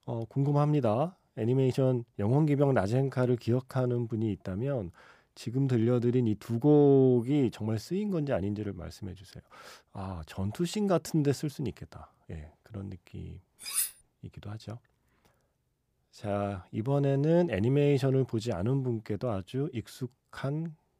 어, 궁금합니다. 애니메이션 영원기병 나젠카를 기억하는 분이 있다면 지금 들려드린 이두 곡이 정말 쓰인 건지 아닌지를 말씀해 주세요. 아, 전투 신 같은데 쓸수 있겠다. 예, 그런 느낌이기도 하죠. 자, 이번에는 애니메이션을 보지 않은 분께도 아주 익숙한